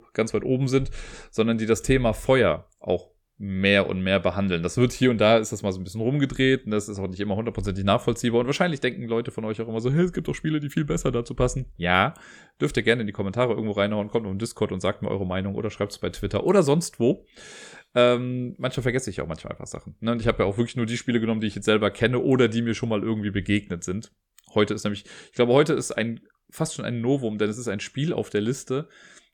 ganz weit oben sind, sondern die das Thema Feuer auch mehr und mehr behandeln, das wird hier und da ist das mal so ein bisschen rumgedreht und das ist auch nicht immer hundertprozentig nachvollziehbar und wahrscheinlich denken Leute von euch auch immer so, hey, es gibt doch Spiele, die viel besser dazu passen, ja, dürft ihr gerne in die Kommentare irgendwo reinhauen, kommt auf den Discord und sagt mir eure Meinung oder schreibt es bei Twitter oder sonst wo ähm, manchmal vergesse ich auch manchmal einfach Sachen und ich habe ja auch wirklich nur die Spiele genommen, die ich jetzt selber kenne oder die mir schon mal irgendwie begegnet sind, heute ist nämlich ich glaube heute ist ein, fast schon ein Novum denn es ist ein Spiel auf der Liste